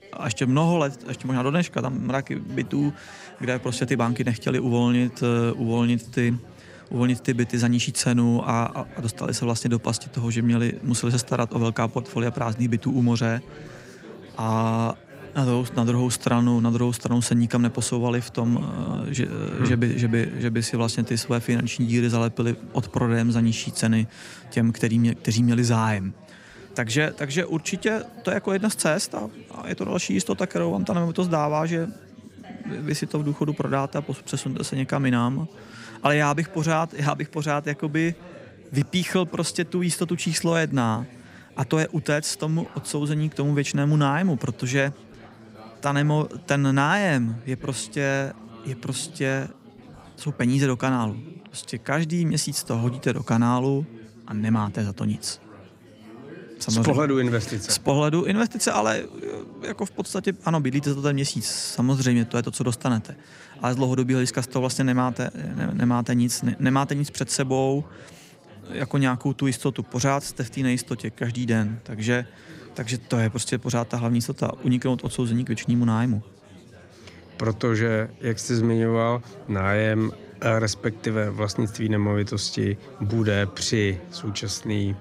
a ještě mnoho let, ještě možná do dneška tam mraky bytů, kde prostě ty banky nechtěly uvolnit, uvolnit ty uvolnit ty byty za nižší cenu a, a, dostali se vlastně do pasti toho, že měli, museli se starat o velká portfolia prázdných bytů u moře. A, na druhou, na druhou, stranu, na druhou stranu se nikam neposouvali v tom, že, hmm. že, by, že, by, že by, si vlastně ty své finanční díry zalepili od prodejem za nižší ceny těm, mě, kteří měli zájem. Takže, takže, určitě to je jako jedna z cest a, a je to další jistota, kterou vám tam to, to zdává, že vy, vy, si to v důchodu prodáte a přesunete se někam jinam. Ale já bych pořád, já bych pořád vypíchl prostě tu jistotu číslo jedna. A to je utéct z tomu odsouzení k tomu věčnému nájmu, protože ta nemo, ten nájem je prostě, je prostě jsou peníze do kanálu. Prostě každý měsíc to hodíte do kanálu a nemáte za to nic. Samozřejmě, z pohledu investice. Z pohledu investice, ale jako v podstatě ano, bydlíte za to ten měsíc, samozřejmě to je to, co dostanete. Ale z dlouhodobého hlediska z toho vlastně nemáte, ne, nemáte, nic, ne, nemáte nic před sebou, jako nějakou tu jistotu. Pořád jste v té nejistotě každý den, takže takže to je prostě pořád ta hlavní sota uniknout odsouzení k věčnímu nájmu. Protože, jak jste zmiňoval, nájem, respektive vlastnictví nemovitosti, bude při současné